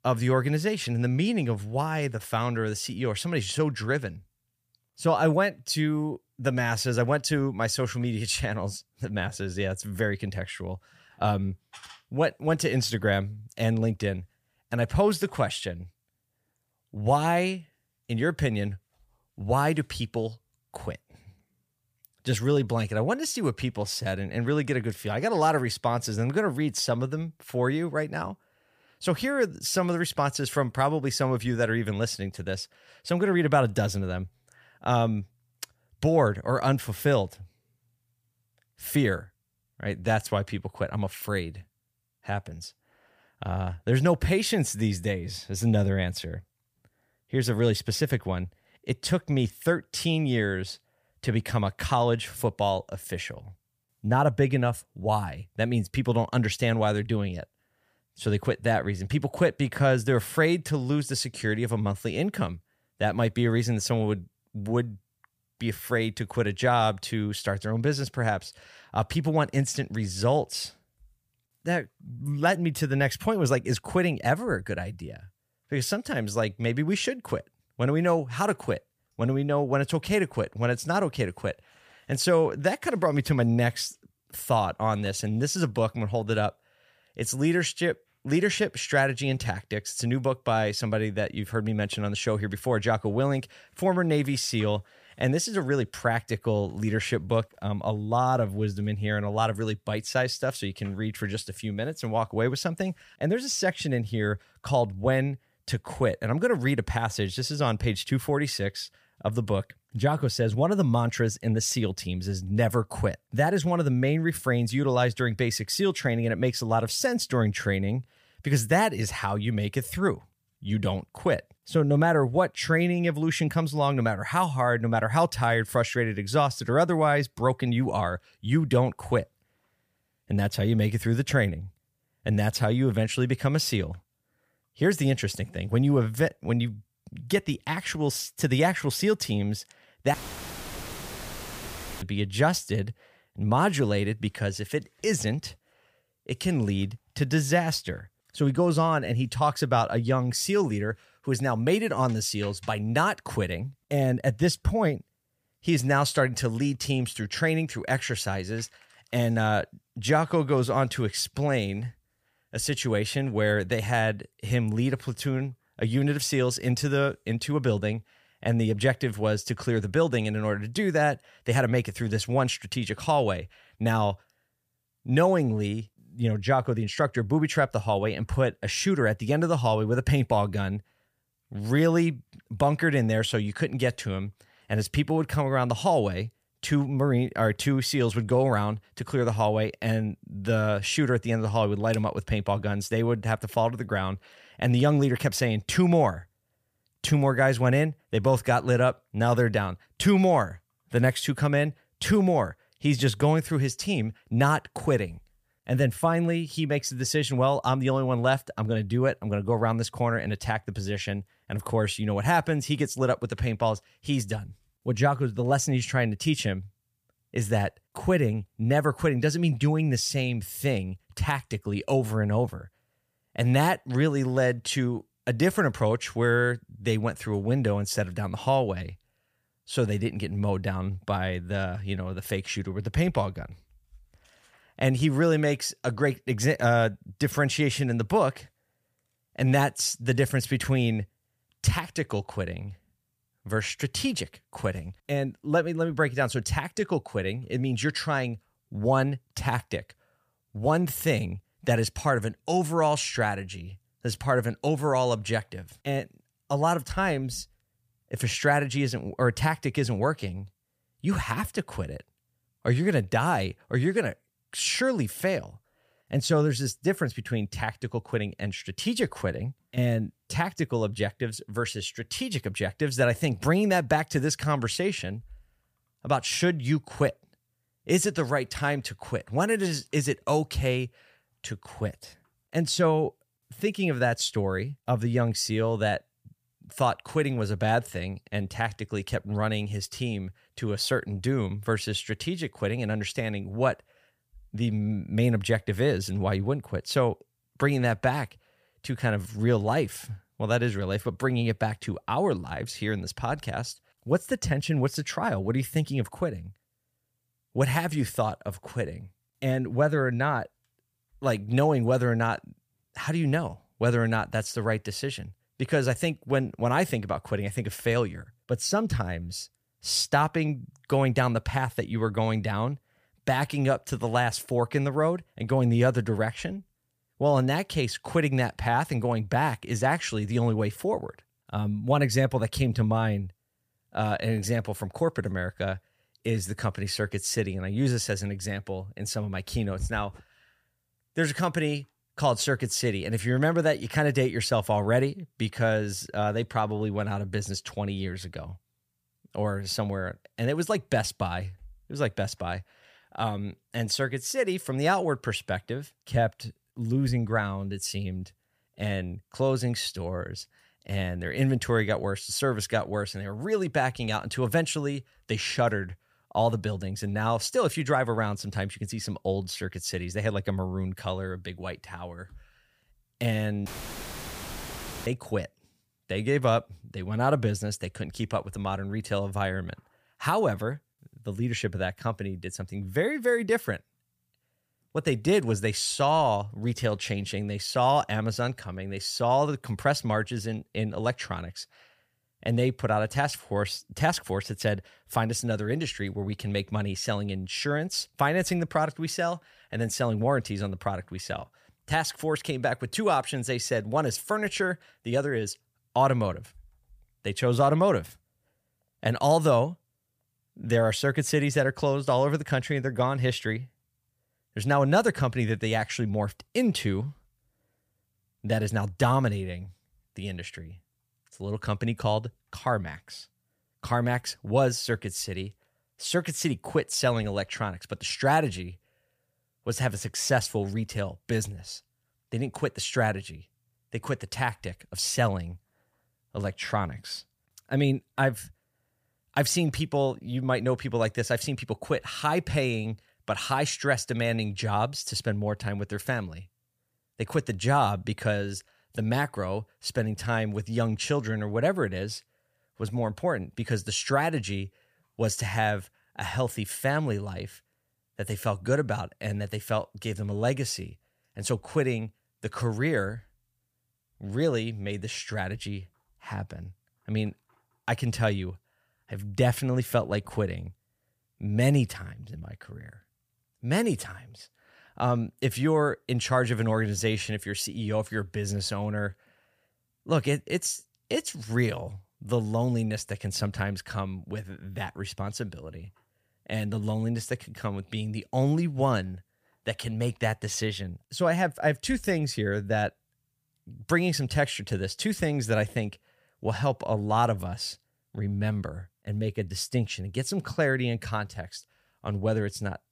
of the organization and the meaning of why the founder or the CEO or somebody's so driven, so I went to the masses. I went to my social media channels. The masses, yeah, it's very contextual. Um, went went to Instagram and LinkedIn, and I posed the question: Why, in your opinion, why do people quit? Just really blanket. I wanted to see what people said and, and really get a good feel. I got a lot of responses, and I'm going to read some of them for you right now. So here are some of the responses from probably some of you that are even listening to this. So I'm going to read about a dozen of them. Um, bored or unfulfilled. Fear, right? That's why people quit. I'm afraid. It happens. Uh, there's no patience these days. Is another answer. Here's a really specific one. It took me 13 years to become a college football official. Not a big enough why. That means people don't understand why they're doing it, so they quit. That reason. People quit because they're afraid to lose the security of a monthly income. That might be a reason that someone would would be afraid to quit a job to start their own business perhaps uh, people want instant results that led me to the next point was like is quitting ever a good idea because sometimes like maybe we should quit when do we know how to quit when do we know when it's okay to quit when it's not okay to quit and so that kind of brought me to my next thought on this and this is a book i'm gonna hold it up it's leadership Leadership, Strategy, and Tactics. It's a new book by somebody that you've heard me mention on the show here before, Jocko Willink, former Navy SEAL. And this is a really practical leadership book, um, a lot of wisdom in here and a lot of really bite sized stuff. So you can read for just a few minutes and walk away with something. And there's a section in here called When to Quit. And I'm going to read a passage. This is on page 246 of the book. Jaco says one of the mantras in the SEAL teams is never quit. That is one of the main refrains utilized during basic SEAL training and it makes a lot of sense during training because that is how you make it through. You don't quit. So no matter what training evolution comes along, no matter how hard, no matter how tired, frustrated, exhausted or otherwise broken you are, you don't quit. And that's how you make it through the training. And that's how you eventually become a SEAL. Here's the interesting thing. When you event, when you Get the actual to the actual SEAL teams. That to be adjusted and modulated because if it isn't, it can lead to disaster. So he goes on and he talks about a young SEAL leader who has now made it on the SEALs by not quitting. And at this point, he is now starting to lead teams through training, through exercises. And uh, Jaco goes on to explain a situation where they had him lead a platoon a unit of SEALs into the into a building. And the objective was to clear the building. And in order to do that, they had to make it through this one strategic hallway. Now, knowingly, you know, Jocko the instructor booby-trapped the hallway and put a shooter at the end of the hallway with a paintball gun, really bunkered in there so you couldn't get to him. And as people would come around the hallway, Two marine or two SEALs would go around to clear the hallway, and the shooter at the end of the hallway would light them up with paintball guns. They would have to fall to the ground. And the young leader kept saying, Two more. Two more guys went in. They both got lit up. Now they're down. Two more. The next two come in, two more. He's just going through his team, not quitting. And then finally he makes the decision. Well, I'm the only one left. I'm going to do it. I'm going to go around this corner and attack the position. And of course, you know what happens? He gets lit up with the paintballs. He's done what jaco the lesson he's trying to teach him is that quitting never quitting doesn't mean doing the same thing tactically over and over and that really led to a different approach where they went through a window instead of down the hallway so they didn't get mowed down by the you know the fake shooter with the paintball gun and he really makes a great exa- uh, differentiation in the book and that's the difference between tactical quitting versus strategic quitting and let me let me break it down so tactical quitting it means you're trying one tactic one thing that is part of an overall strategy that is part of an overall objective and a lot of times if a strategy isn't or a tactic isn't working you have to quit it or you're going to die or you're going to surely fail and so there's this difference between tactical quitting and strategic quitting and tactical objectives versus strategic objectives that I think bringing that back to this conversation about should you quit is it the right time to quit when it is is it okay to quit and so thinking of that story of the young seal that thought quitting was a bad thing and tactically kept running his team to a certain doom versus strategic quitting and understanding what the main objective is and why you wouldn't quit. So, bringing that back to kind of real life, well, that is real life, but bringing it back to our lives here in this podcast. What's the tension? What's the trial? What are you thinking of quitting? What have you thought of quitting? And whether or not, like knowing whether or not, how do you know whether or not that's the right decision? Because I think when, when I think about quitting, I think of failure, but sometimes stopping going down the path that you were going down. Backing up to the last fork in the road and going the other direction. Well, in that case, quitting that path and going back is actually the only way forward. Um, one example that came to mind, uh, an example from corporate America, is the company Circuit City. And I use this as an example in some of my keynotes. Now, there's a company called Circuit City. And if you remember that, you kind of date yourself already because uh, they probably went out of business 20 years ago or somewhere. And it was like Best Buy. It was like Best Buy. Um, and circuit city from the outward perspective kept losing ground it seemed and closing stores and their inventory got worse the service got worse and they were really backing out until eventually they shuttered all the buildings and now still if you drive around sometimes you can see some old circuit cities they had like a maroon color a big white tower and they quit they gave up they went out of business they couldn't keep up with the modern retail environment however the leadership of that company did something very, very different. What they did was they saw retail changing, they saw Amazon coming, they saw the compressed margins in in electronics, and they put out a task force. Task force that said, "Find us another industry where we can make money selling insurance, financing the product we sell, and then selling warranties on the product we sell." Task force came back with two options. They said, "One is furniture, the other is automotive." They chose automotive, and although. There are circuit cities that are closed all over the country and they're gone history. There's now another company that they actually morphed into that is now dominating the industry. It's a little company called CarMax. CarMax was Circuit City. Circuit City quit selling electronics, but the strategy was to have a successful retail business. They didn't quit the strategy, they quit the tactic of selling electronics. I mean, I've I've seen people, you might know people like this. I've seen people quit high paying, but high stress demanding jobs to spend more time with their family. They quit the job because the macro, spending time with young children or whatever it is, was more important because the strategy was to have a healthy family life that they felt good about and that they felt gave them a legacy. And so quitting the career really made the strategy happen. I mean, I can tell you. I've definitely felt like quitting many times in my career. Many times, um, if you're in charge of an organization, if you're CEO, if you're a business owner, look it, it's, its real the loneliness that can sometimes come with that responsibility, and the loneliness that can come with being the only one that can make that decision. So I have—I have two things here that bringing some texture to this. Two things that I think will help a lot of us remember. And make a distinction and get some clarity and context on whether it's not